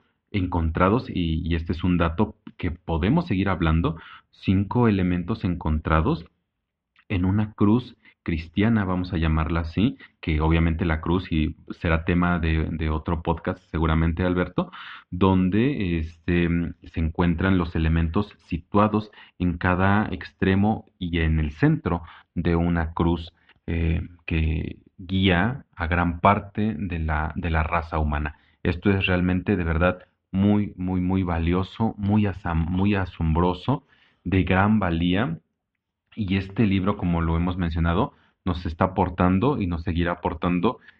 encontrados, y, y este es un dato que podemos seguir hablando: cinco elementos encontrados. En una cruz cristiana, vamos a llamarla así, que obviamente la cruz y será tema de, de otro podcast, seguramente, Alberto, donde este, se encuentran los elementos situados en cada extremo y en el centro de una cruz eh, que guía a gran parte de la, de la raza humana. Esto es realmente de verdad muy, muy, muy valioso, muy, asam- muy asombroso, de gran valía. Y este libro, como lo hemos mencionado, nos está aportando y nos seguirá aportando